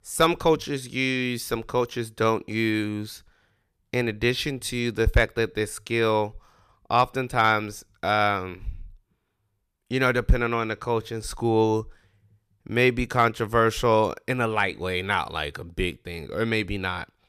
some coaches use, some coaches don't use, in addition to the fact that this skill oftentimes, um, you know, depending on the coaching school, maybe controversial in a light way, not like a big thing, or maybe not.